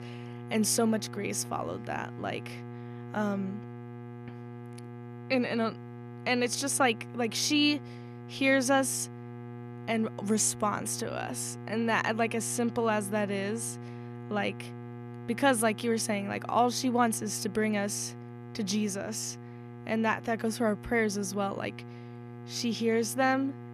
and so much grace followed that like um and and, and it's just like like she hears us and responds to us, and that like, as simple as that is, like, because like you were saying, like all she wants is to bring us to Jesus. and that that goes for our prayers as well. Like she hears them,